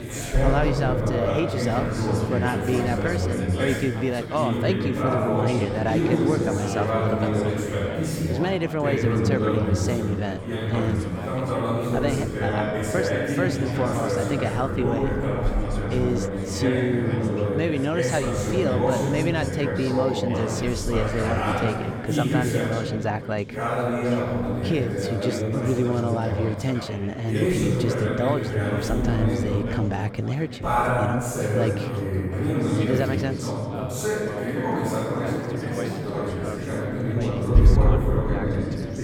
allow yourself to hate yourself for not being that person, or you could be like, "Oh, thank you for the reminder that I could work on myself a little bit more." There's many different ways of interpreting the same event, and I think uh, first, first and foremost, I think a healthy way is to maybe notice how you feel, but maybe not take the emotions as seriously as they want to be taken, because sometimes your emotions act like kids who just really want a lot of your attention and if you just indulge them sometimes they come back and they hurt you you know like does that make sense yeah there's different ways of of relating or responding or reacting to